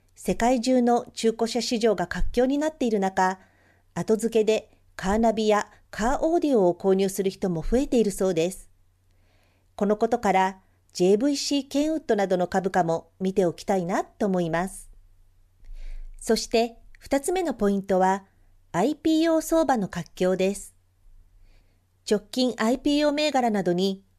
世界中の中古車市場が活況になっている中、後付けでカーナビやカーオーディオを購入する人も増えているそうです。このことから JVC ケンウッドなどの株価も見ておきたいなと思います。そして二つ目のポイントは IPO 相場の活況です。直近 IPO 銘柄などに